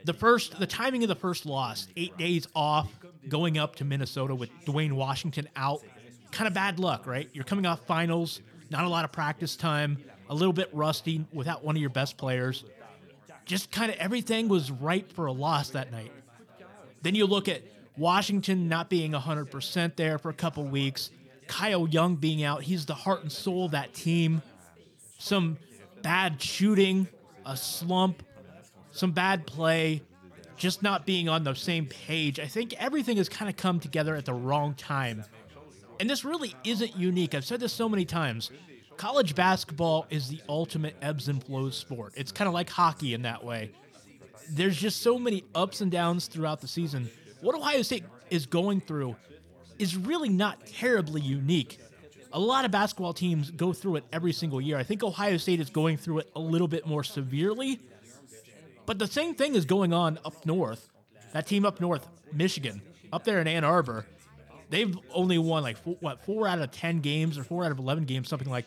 the first the timing of the first loss, 8 days off going up to Minnesota with Dwayne Washington out, kind of bad luck, right? You're coming off finals not a lot of practice time, a little bit rusty without one of your best players. Just kind of everything was ripe for a loss that night. Then you look at Washington not being 100% there for a couple of weeks, Kyle Young being out. He's the heart and soul of that team. Some bad shooting, a slump, some bad play, just not being on the same page. I think everything has kind of come together at the wrong time. And this really isn't unique. I've said this so many times. College basketball is the ultimate ebbs and flows sport. It's kind of like hockey in that way. There's just so many ups and downs throughout the season. What Ohio State is going through is really not terribly unique. A lot of basketball teams go through it every single year. I think Ohio State is going through it a little bit more severely. But the same thing is going on up north. That team up north, Michigan, up there in Ann Arbor. They've only won like four, what four out of 10 games or four out of 11 games, something